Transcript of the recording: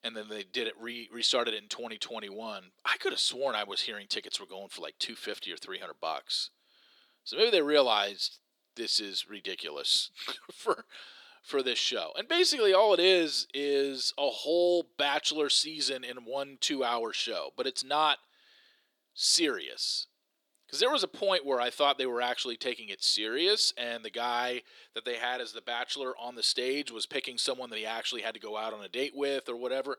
and then they did it re- restarted it in 2021 i could have sworn i was hearing tickets were going for like 250 or 300 bucks so maybe they realized this is ridiculous for for this show and basically all it is is a whole bachelor season in one 2 hour show but it's not serious there was a point where I thought they were actually taking it serious, and the guy that they had as the bachelor on the stage was picking someone that he actually had to go out on a date with or whatever.